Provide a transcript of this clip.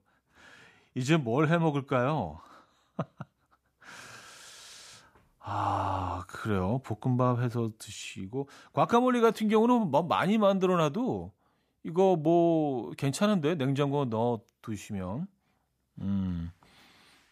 이제 뭘 해먹을까요? 아, 그래요. 볶음밥 해서 드시고, 과카몰리 같은 경우는 뭐 많이 만들어놔도, 이거 뭐 괜찮은데, 냉장고 넣어두시면. 음.